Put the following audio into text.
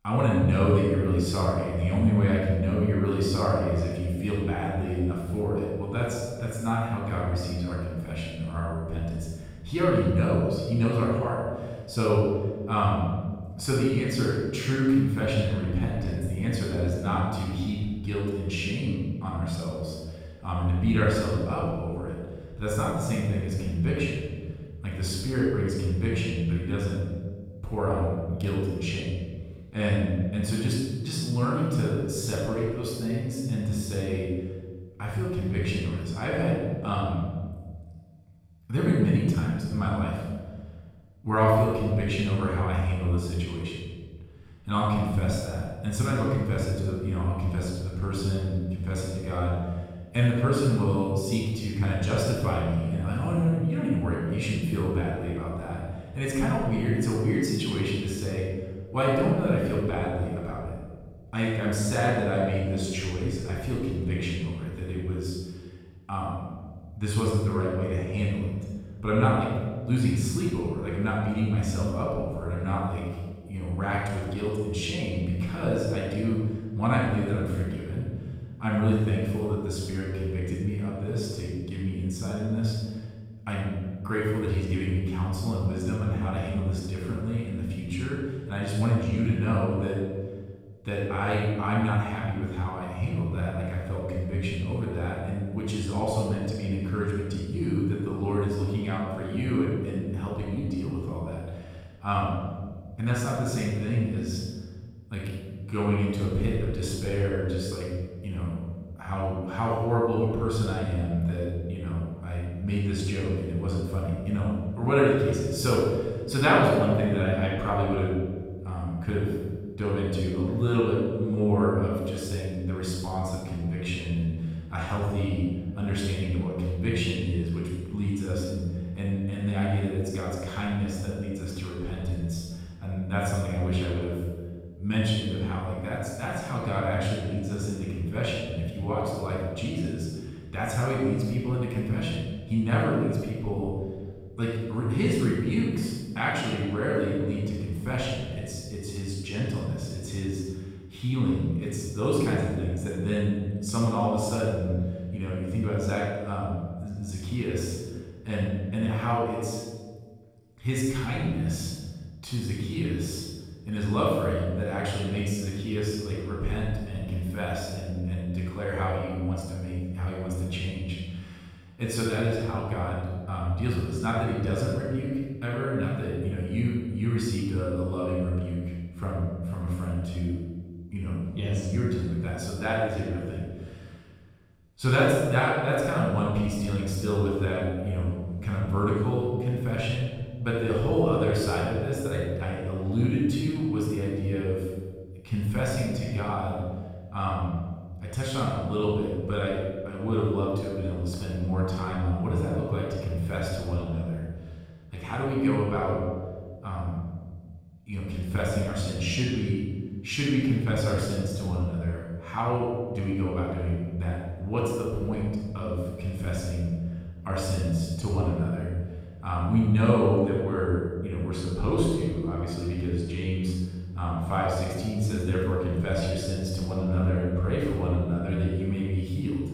I want, I want to know that you're really sorry. And the only way I can know you're really sorry is if you feel badly enough for it. Well, that's, that's not how God receives our confession or our repentance. He already knows, He knows our heart. So, um, so the answer, true confession and repentance, the answer to that is not to heap guilt and shame on ourselves um, and to beat ourselves up over it. But that's not the same thing as conviction. Like the spirit brings conviction, but he doesn't pour on guilt and shame. and And so just just learning to separate those things and to say, I feel conviction over this. I've had um, there have been many times in my life, where i'll feel conviction over how i handle the situation and i'll confess that and sometimes i'll confess it to the you know i'll confess it to the person confess it to god and the person will seek to kind of justify me and i like, oh no you don't need to worry about it you shouldn't feel badly about that and it's kind of weird it's a weird situation to say well i don't know that i feel badly about it I, i'm sad that i made this choice i feel conviction over it that it was um, this wasn't the right way to handle it but i'm not like Losing sleep over it. Like, I'm not beating myself up over it. I'm not like, you know, racked with guilt and shame because I do. One, I believe that I'm forgiven. I'm really thankful that the Spirit convicted me of this to give me insight in this. I'm grateful that He's giving me counsel and wisdom on how to handle this differently in the future. And I just wanted you to know that that I I'm not happy with how I handled that, like I felt conviction over that and which is also meant to be an encouragement to you that the Lord is looking out for you and, and helping you deal with all that. Um, and that's not the same thing as like going into a pit of despair just like, you know, how how horrible of a person I am that, you know, I made this joke and it wasn't funny, you know, or whatever the case is. So so that was one thing that I, I probably would have um could have Dove into a little bit more of just saying the response of conviction and a healthy understanding of what conviction is, which leads us and and and the idea that it's God's kindness that leads us to repentance, and that's something I wish I would have mentioned of how like that's that's how God actually leads us into confession, and if you watch the life of Jesus, that's how He leads people into confession. He never leads people like re- His rebukes. Actually, rarely lead to confession. It's it's his gentleness, it's his healing, it's those kinds of things that then someone all of a sudden, you know, you think about Zac um, Zacchaeus, and and how it's his kindness to Zacchaeus and his love for him that actually makes Zacchaeus like repent and confess and and declare how he wants to make how he wants to change. And so that is how God um, deals with us. Not that He doesn't rebuke ever. Not that you know you you received a, a loving rebuke from from a friend. To you know yes. when you're dealing with that. So that is a real thing. So that's that that's kind of one piece dealing still with that you know kind of vertical confession. But the whole other side of this that I I alluded to was the idea of confessing to God. Um, I touched on it a little bit, but I i would have loved to have been able to spend more time on what does that look like to confess to one another like how do we go about um, you know confessing our sins should we should we confess our sins to one another how do we go about doing that what's the point of confessing our sins to one another um, we know that we're you know we're supposed to obviously because james um, 5 16 says therefore confess your sins to one another and pray for one another that you may be healed